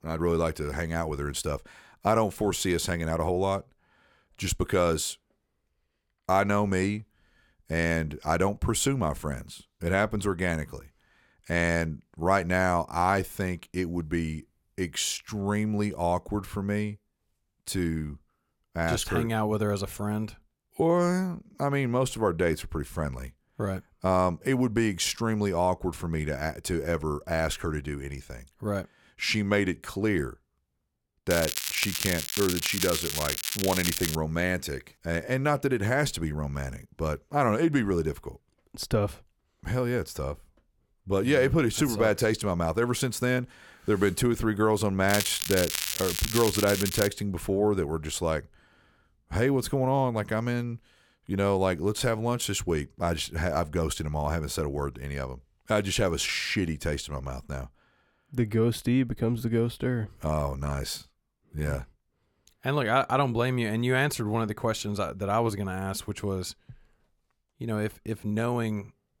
and I'd really like to hang out with her and stuff. I don't foresee us hanging out a whole lot, just because I know me, and I don't pursue my friends. It happens organically, and right now I think it would be extremely awkward for me to ask just her, hang out with her as a friend. Or I mean, most of our dates are pretty friendly, right? Um, it would be extremely awkward for me to to ever ask her to do anything, right? she made it clear that she can't or that she doesn't like want anything romantic and not that it has to be romantic but i don't know it'd be really difficult It's tough hell yeah it's tough but yeah, yeah it put a super bad taste in my mouth ever since then there have been two or three girls on match that are girls that i had been texting before that were just like hey what's going on like i'm in you know like let's have lunch this week i just i've ghosted them all i haven't said a word to any of them i just have a shitty taste in my mouth now the ghosty becomes the ghoster oh nice yeah and look i, I don't blame you and you answered one of the questions I, that i was gonna ask which was you know if if knowing